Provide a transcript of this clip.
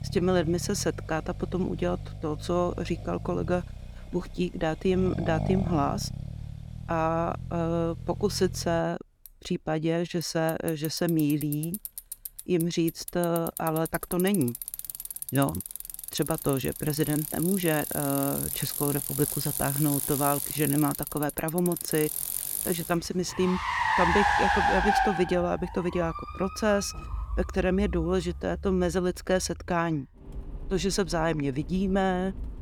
s těmi lidmi se setkat a potom udělat to, co říkal kolega Buchtík, dát jim, dát jim hlas a pokusit se, případě, že se, že se mílí, jim říct, ale tak to není. No, třeba to, že prezident nemůže Českou republiku zatáhnout do války, že nemá takové pravomoci, takže tam si myslím, tam bych, jako, já bych to viděla, abych to viděla jako proces, ve kterém je důležité to mezilidské setkání. To, že se vzájemně vidíme,